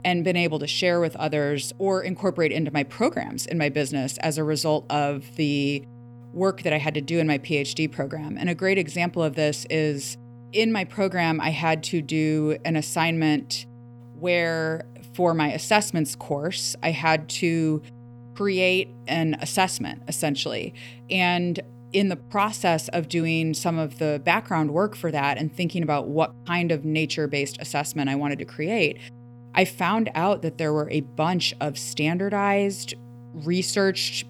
And been able to share with others or incorporate into my programs in my business as a result of the work that I had to do in my PhD program. And a great example of this is in my program, I had to do an assignment where, for my assessments course, I had to create an assessment essentially. And in the process of doing some of the background work for that and thinking about what kind of nature based assessment I wanted to create. I found out that there were a bunch of standardized, researched,